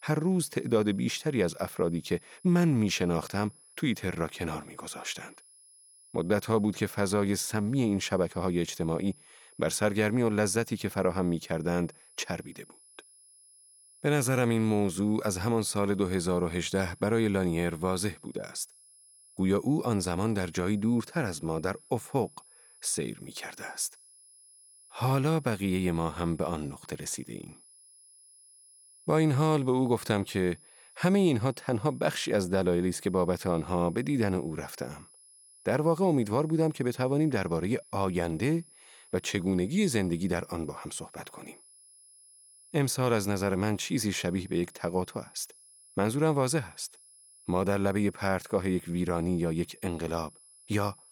هر روز تعداد بیشتری از افرادی که من می شناختم توییتر را کنار می گذاشتند. مدت ها بود که فضای سمی این شبکه های اجتماعی بر سرگرمی و لذتی که فراهم می کردند چربیده بود. به نظرم این موضوع از همان سال 2018 برای لانیر واضح بوده است. گویا او آن زمان در جایی دورتر از ما در افق سیر می کرده است. حالا بقیه ما هم به آن نقطه رسیده ایم. با این حال به او گفتم که همه اینها تنها بخشی از دلایلی است که بابت آنها به دیدن او رفتم. در واقع امیدوار بودم که بتوانیم درباره آینده و چگونگی زندگی در آن با هم صحبت کنیم. امسال از نظر من چیزی شبیه به یک تقاطع است. منظورم واضح است. ما در لبه پرتگاه یک ویرانی یا یک انقلاب یا